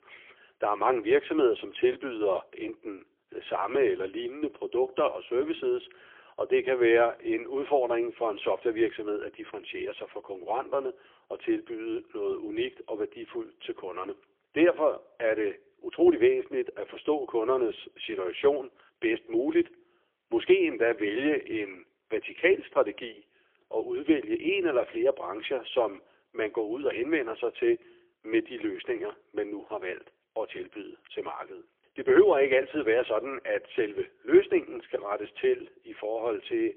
Der er mange virksomheder, som tilbyder enten samme eller lignende produkter og services, og det kan være en udfordring for en softwarevirksomhed at differentiere sig fra konkurrenterne og tilbyde noget unikt og værdifuldt til kunderne. Derfor er det utrolig væsentligt at forstå kundernes situation bedst muligt. Måske endda vælge en vertikal strategi og udvælge en eller flere brancher, som man går ud og henvender sig til med de løsninger, man nu har valgt at tilbyde til markedet. Det behøver ikke altid være sådan, at selve løsningen skal rettes til i forhold til,